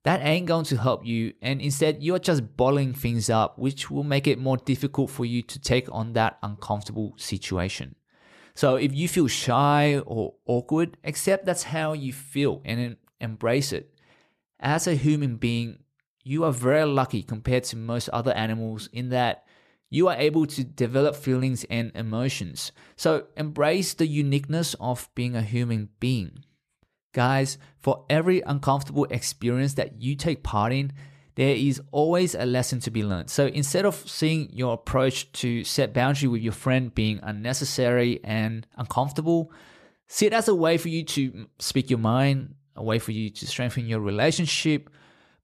That ain't going to help you, and instead, you're just bottling things up, which will make it more difficult for you to take on that uncomfortable situation. So, if you feel shy or awkward, accept that's how you feel and embrace it. As a human being, you are very lucky compared to most other animals in that you are able to develop feelings and emotions. So, embrace the uniqueness of being a human being. Guys, for every uncomfortable experience that you take part in, there is always a lesson to be learned so instead of seeing your approach to set boundary with your friend being unnecessary and uncomfortable see it as a way for you to speak your mind a way for you to strengthen your relationship